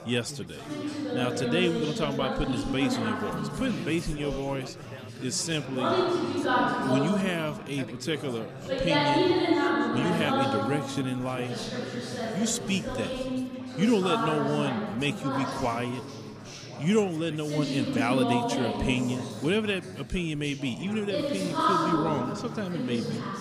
yesterday. Now, today we're going to talk about putting this bass in your voice. Putting bass in your voice is simply when you have a particular opinion when you have a direction in life, you speak that you don't let no one make you be quiet. You don't let no one invalidate your opinion, whatever that opinion may be. Even if that opinion could be wrong. And sometimes it may be,